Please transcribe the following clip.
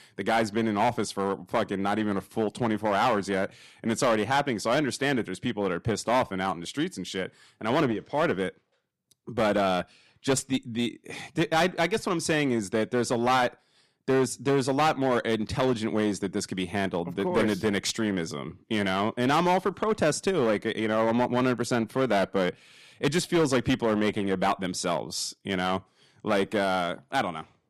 the guy's been in office for fucking not even a full 24 hours yet and it's already happening so i understand that there's people that are pissed off and out in the streets and shit and i want to be a part of it but uh just the the, the I, I guess what i'm saying is that there's a lot there's, there's a lot more intelligent ways that this could be handled th- than than extremism, you know. And I'm all for protest too, like you know, I'm 100 percent for that. But it just feels like people are making it about themselves, you know. Like uh, I don't